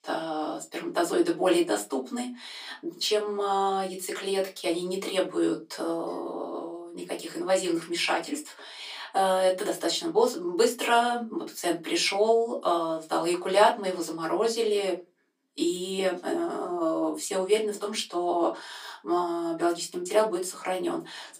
сперматозоиды более доступны, чем яйцеклетки. Они не требуют никаких инвазивных вмешательств. Это достаточно быстро. Пациент пришел, сдал экулят, мы его заморозили. И все уверены в том, что биологический материал будет сохранен. С